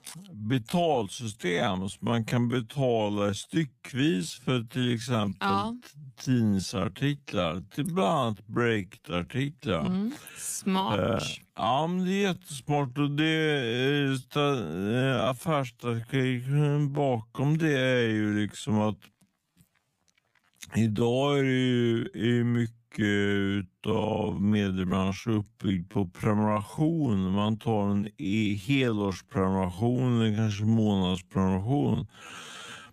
betalsystem, så man kan betala styckvis för till ja. till bland annat breakit-artiklar. Mm, smart. Uh, Affärsstrategin ja, bakom det är ju liksom att Idag är, det ju, är mycket av mediebranschen uppbyggd på prenumeration. Man tar en helårsprenumeration, kanske månadsprenumeration.